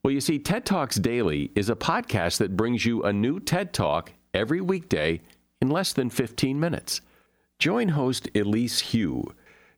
Well, you see, TED Talks Daily is a podcast that brings you a new TED Talk every weekday in less than 15 minutes. Join host Elise Hugh.